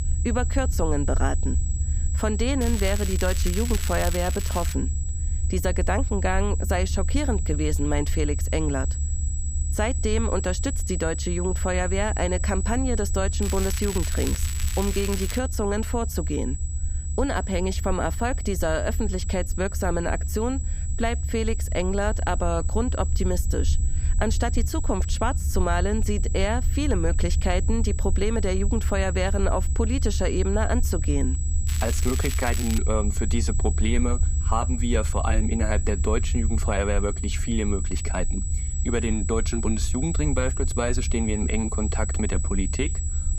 über Kürzungen beraten. Von denen wäre die Deutsche Jugendfeuerwehr betroffen. Dieser Gedankengang sei schockierend gewesen, meint Felix Englert. Seitdem unterstützt die Deutsche Jugendfeuerwehr eine Kampagne des Deutschen Bundesjugendrings, um gegen die Kürzungen vorzugehen. Unabhängig vom Erfolg dieser öffentlichkeitswirksamen Aktion bleibt Felix Englert aber grundoptimistisch. Anstatt die Zukunft schwarz zu malen, sieht er viele Möglichkeiten, die Probleme der Jugendfeuerwehren auf politischer Ebene anzugehen. Als Möglichkeiten für diese Probleme haben wir vor allem innerhalb der deutschen Jugendfeuerwehr wirklich viele Möglichkeiten. Über den Deutschen Bundesjugendring beispielsweise stehen wir in engen Kontakt mit der Politik.